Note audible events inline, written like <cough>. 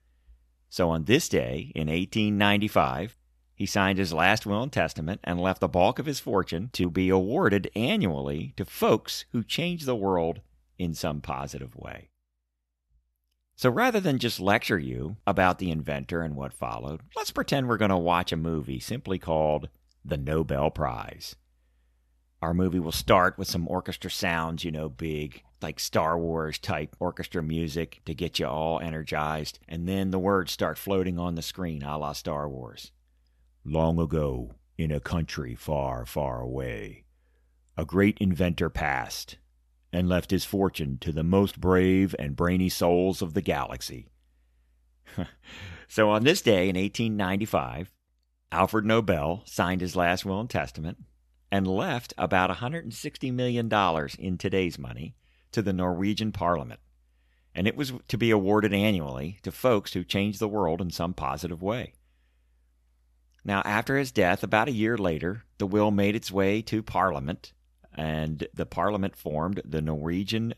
So on this day in 1895, he signed his last will and testament and left the bulk of his fortune to be awarded annually to folks who change the world in some positive way. so rather than just lecture you about the inventor and what followed let's pretend we're going to watch a movie simply called the nobel prize our movie will start with some orchestra sounds you know big like star wars type orchestra music to get you all energized and then the words start floating on the screen a la star wars. Long ago, in a country far, far away, a great inventor passed and left his fortune to the most brave and brainy souls of the galaxy. <laughs> so, on this day in 1895, Alfred Nobel signed his last will and testament and left about $160 million in today's money to the Norwegian parliament. And it was to be awarded annually to folks who changed the world in some positive way. Now, after his death, about a year later, the will made its way to Parliament, and the Parliament formed the Norwegian